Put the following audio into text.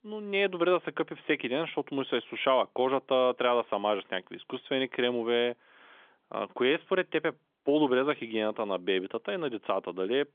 но не е добре да се къпи всеки ден, защото му се изсушава кожата, трябва да се маже с някакви изкуствени кремове. А, кое е, според теб е по-добре за хигиената на бебетата и на децата? Дали е